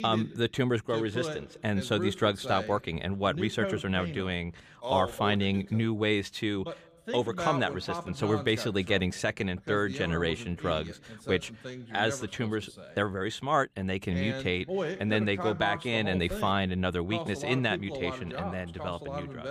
um, the tumors grow resistance, and so these drugs stop working. And what researchers are now doing are finding new ways to Overcome that resistance. So, we're basically getting second and third generation drugs, which, as the tumors, they're very smart and they can mutate. And then they go back in and they find another weakness in that mutation and then develop a new